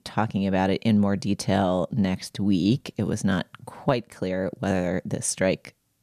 talking about it in more detail next week. It was not quite clear whether this strike